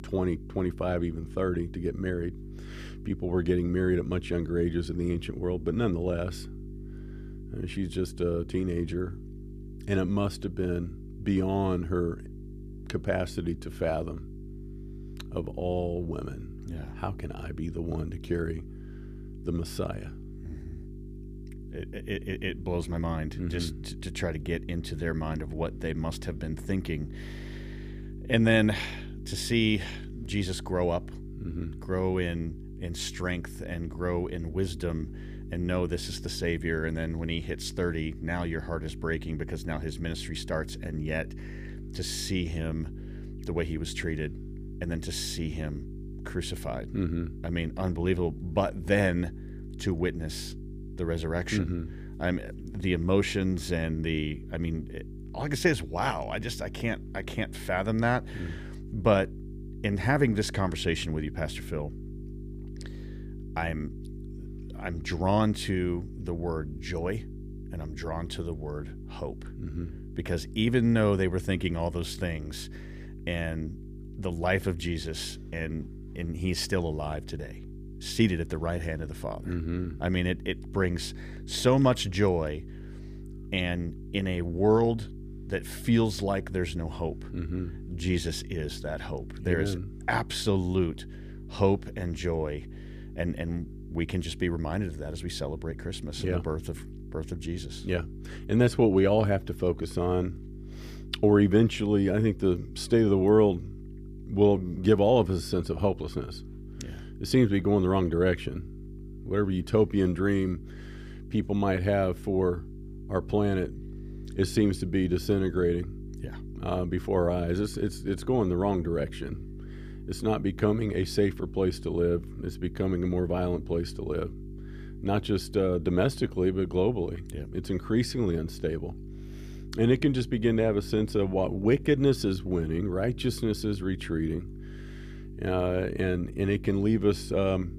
20, 25, even 30 to get married. People were getting married at much younger ages in the ancient world. But nonetheless, I mean, she's just a teenager. And it must have been beyond her capacity to fathom. Of all women, yeah. how can I be the one to carry the Messiah? Mm-hmm. It, it, it blows my mind mm-hmm. just to, to try to get into their mind of what they must have been thinking, and then to see Jesus grow up, mm-hmm. grow in in strength, and grow in wisdom. And know this is the Savior. And then when he hits thirty, now your heart is breaking because now his ministry starts. And yet, to see him the way he was treated, and then to see him crucified—I mm-hmm. mean, unbelievable. But then to witness the resurrection—I mm-hmm. the emotions and the—I mean, it, all I can say is, wow. I just—I can't—I can't fathom that. Mm. But in having this conversation with you, Pastor Phil, I'm. I'm drawn to the word joy, and I'm drawn to the word hope, mm-hmm. because even though they were thinking all those things, and the life of Jesus, and and He's still alive today, seated at the right hand of the Father. Mm-hmm. I mean, it it brings so much joy, and in a world that feels like there's no hope, mm-hmm. Jesus is that hope. There yeah. is absolute hope and joy, and and. We can just be reminded of that as we celebrate Christmas and yeah. the birth of birth of Jesus. Yeah, and that's what we all have to focus on. Or eventually, I think the state of the world will give all of us a sense of hopelessness. Yeah, it seems to be going the wrong direction. Whatever utopian dream people might have for our planet, it seems to be disintegrating. Yeah, uh, before our eyes, it's, it's it's going the wrong direction. It's not becoming a safer place to live. It's becoming a more violent place to live, not just uh, domestically but globally. Yeah. It's increasingly unstable, and it can just begin to have a sense of what wickedness is winning, righteousness is retreating, uh, and, and it can leave us um,